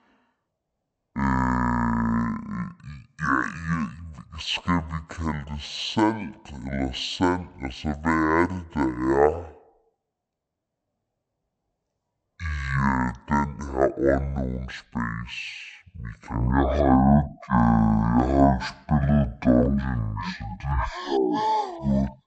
øh, ja skal vi kalde det salt eller sand altså hvad er det der er i øh, den her unknown space. Jamen, jeg har jo ikke øh, jeg har jo ikke spillet dungeon, du har spillet, så det du har